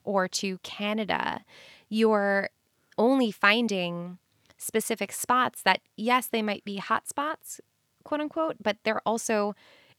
or to Canada, you're only finding specific spots that, yes, they might be hot spots, quote unquote, but they're also,